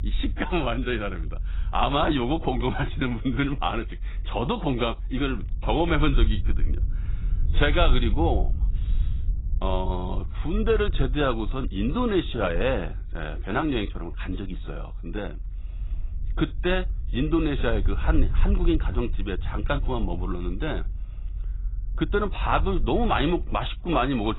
이 식감은 완전히 다릅니다 아마 요거 궁금하시는 분들 많으실 거예요. 저도 공감 이걸 경험해 본 적이 있거든요 제가 그리고 어~ 군대를 제대하고선 인도네시아에 에~ 배낭여행처럼 간 적이 있어요 근데 그때 인도네시아의그한 한국인 가정집에 잠깐 동안 머물렀는데 그 때는 밥을 너무 많이 먹, 맛있고 많이 먹을